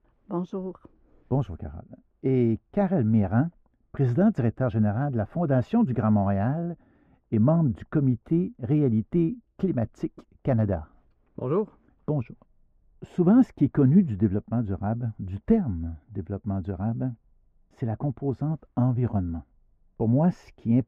Bonjour. Bonjour Carole. Et Carole Mirand, président directeur général de la Fondation du Grand Montréal et membre du Comité Réalité Climatique Canada. Bonjour. Bonjour. Souvent, ce qui est connu du développement durable, du terme développement durable, c'est la composante environnement. Pour moi, ce qui